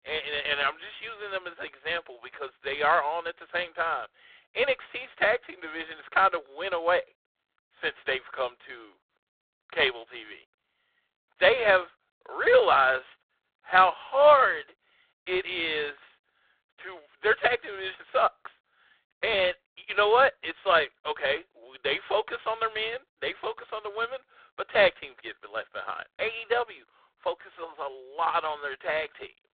and, and I'm just using them as an example because they are on at the same time. NXT's tag team division has kind of went away since they've come to cable TV. They have realized how hard it is to their tag team division sucks. And you know what? It's like okay, they focus on their men, they focus on the women, but tag teams get left behind. AEW focuses a lot on their tag team,